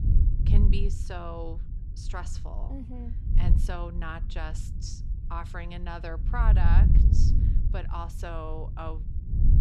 can be so stressful. Mm-hmm. And so not just offering another product, but also a